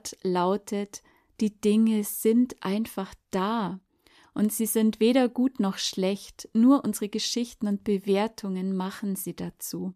lautet Die Dinge sind einfach da, und sie sind weder gut noch schlecht, nur unsere Geschichten und Bewertungen machen sie dazu.